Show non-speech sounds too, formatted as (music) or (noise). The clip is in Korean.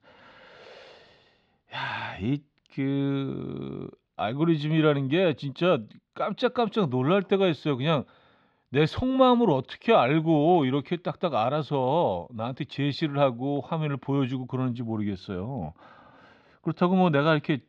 이야, (laughs) 그 알고리즘이라는 게 진짜 깜짝깜짝 놀랄 때가 있어요. 그냥 내 속마음을 어떻게 알고 이렇게 딱딱 알아서 나한테 제시를 하고 화면을 보여주고 그러는지 모르겠어요. 그렇다고 뭐 내가 이렇게